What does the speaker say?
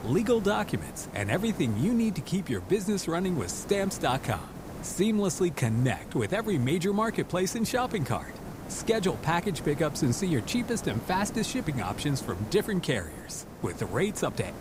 legal documents, and everything you need to keep your business running with Stamps.com. Seamlessly connect with every major marketplace and shopping cart. Schedule package pickups and see your cheapest and fastest shipping options from different carriers, with rates up to